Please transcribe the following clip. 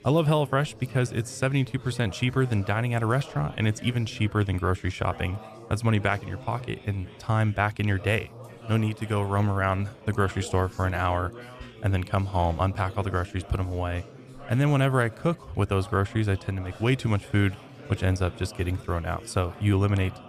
I love HelloFresh because it's 72% cheaper than dining at a restaurant, and it's even cheaper than grocery shopping. That's money back in your pocket and time back in your day. No need to go roam around the grocery store for an hour and then come home, unpack all the groceries, put them away. And then, whenever I cook with those groceries, I tend to make way too much food, which ends up just getting thrown out. So, you eliminate